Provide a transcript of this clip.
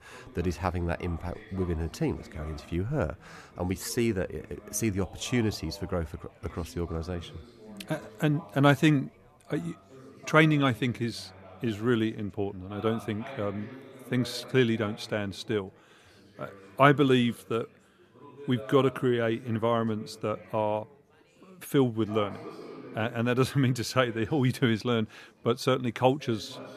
that is having that impact within her team let's go and interview her, and we see that it, it, see the opportunities for growth ac- across the organization and and I think uh, training i think is is really important, and i don't think um Things clearly don't stand still. I believe that we've got to create environments that are filled with learning and that doesn't mean to say that all you do is learn but certainly cultures